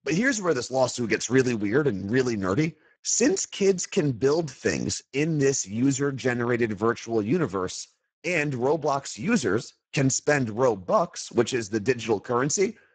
But here's where this lawsuit gets really weird and really nerdy. Since kids can build things in this user generated virtual universe, and Roblox users can spend Robux, which is the digital currency,